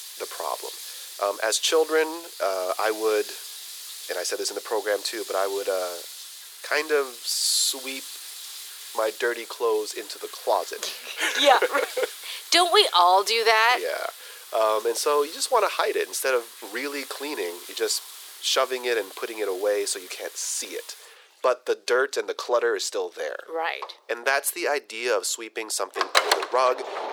the problem. Um, as children, uh, I would, and I said this in the program too, but I would uh, kind of sweep my dirty clothes into the closet. yeah. Don't we all do that? Yeah. Um, and so you just want to hide it. Instead of really cleaning, you're just shoving it and putting it away so you can't see it. But the dirt and the clutter is still there. Right. And that's the idea of sweeping something under the rug.